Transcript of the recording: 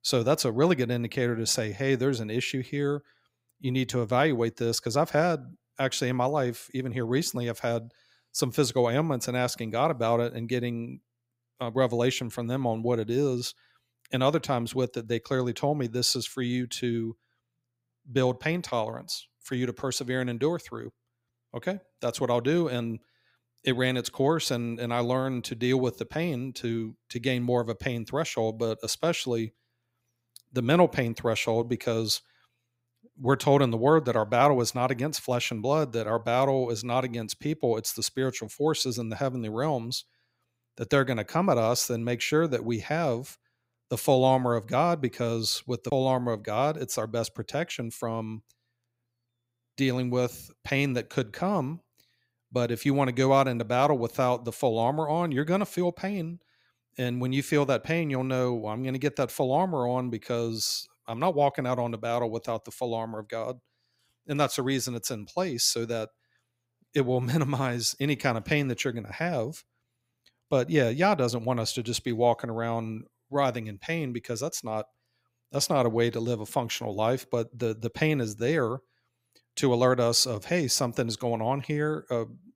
so that's a really good indicator to say hey there's an issue here you need to evaluate this because i've had actually in my life even here recently i've had some physical ailments and asking god about it and getting a revelation from them on what it is and other times with it they clearly told me this is for you to build pain tolerance for you to persevere and endure through okay that's what i'll do and it ran its course and and i learned to deal with the pain to to gain more of a pain threshold but especially the mental pain threshold because we're told in the word that our battle is not against flesh and blood that our battle is not against people it's the spiritual forces in the heavenly realms that they're going to come at us and make sure that we have the full armor of god because with the full armor of god it's our best protection from dealing with pain that could come but if you want to go out into battle without the full armor on you're going to feel pain and when you feel that pain, you'll know well, I'm going to get that full armor on because I'm not walking out on the battle without the full armor of God, and that's the reason it's in place so that it will minimize any kind of pain that you're going to have. But yeah, Yah doesn't want us to just be walking around writhing in pain because that's not that's not a way to live a functional life. But the the pain is there to alert us of hey something is going on here, uh,